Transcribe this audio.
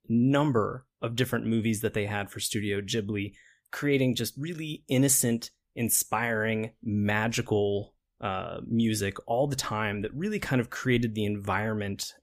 number of different movies that they had for Studio Ghibli, creating just really innocent, inspiring, magical uh, music all the time that really kind of created the environment